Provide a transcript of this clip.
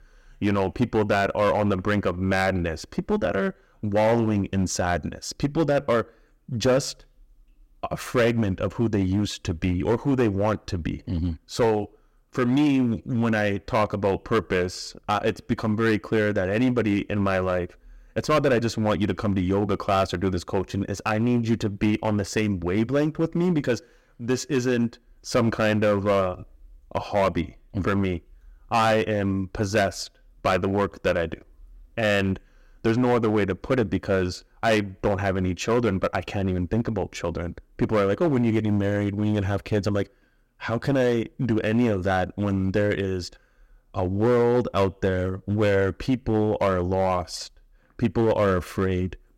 You know, people that are on the brink of madness, people that are wallowing in sadness, people that are just a fragment of who they used to be or who they want to be. Mm-hmm. So, for me when I talk about purpose, uh, it's become very clear that anybody in my life it's not that i just want you to come to yoga class or do this coaching is i need you to be on the same wavelength with me because this isn't some kind of a, a hobby for me i am possessed by the work that i do and there's no other way to put it because i don't have any children but i can't even think about children people are like oh when are you getting married when are you going to have kids i'm like how can i do any of that when there is a world out there where people are lost People are afraid,